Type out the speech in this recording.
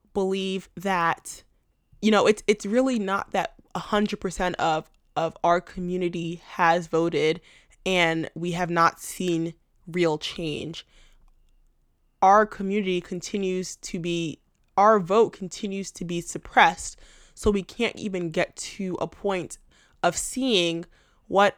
believe that, you know, it's, it's really not that a hundred percent of, of our community has voted and we have not seen real change. Our community continues to be, our vote continues to be suppressed, so we can't even get to a point of seeing what